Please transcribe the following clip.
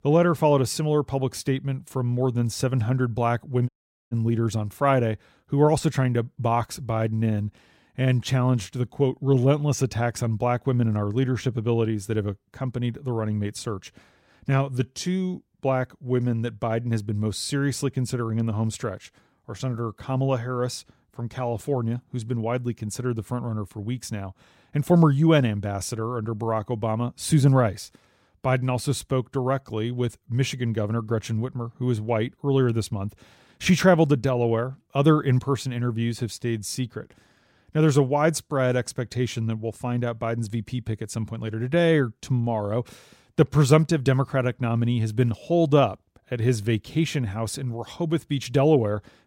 The letter followed a similar public statement from more than 700 black women leaders on Friday who were also trying to box Biden in. And challenged the, quote, "relentless attacks on black women and our leadership abilities that have accompanied the running mate search. Now, the two black women that Biden has been most seriously considering in the home stretch are Senator Kamala Harris from California, who's been widely considered the frontrunner for weeks now, and former UN ambassador under Barack Obama, Susan Rice. Biden also spoke directly with Michigan Governor Gretchen Whitmer, who is white earlier this month. She traveled to Delaware. Other in-person interviews have stayed secret. Now, there's a widespread expectation that we'll find out Biden's VP pick at some point later today or tomorrow. The presumptive Democratic nominee has been holed up at his vacation house in Rehoboth Beach, Delaware,